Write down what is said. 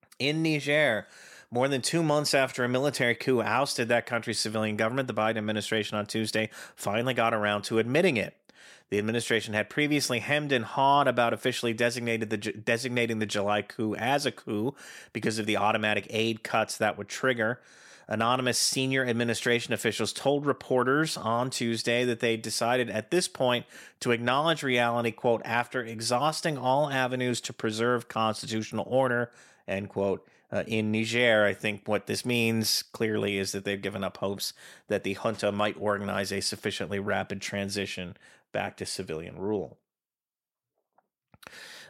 In Niger, more than two months after a military coup ousted that country's civilian government, the Biden administration on Tuesday finally got around to admitting it. The administration had previously hemmed and hawed about officially designating the designating the July coup as a coup because of the automatic aid cuts that would trigger. Anonymous senior administration officials told reporters on Tuesday that they decided at this point to acknowledge reality. "Quote after exhausting all avenues to preserve constitutional order," end quote. Uh, in Niger, I think what this means clearly is that they've given up hopes that the junta might organize a sufficiently rapid transition back to civilian rule.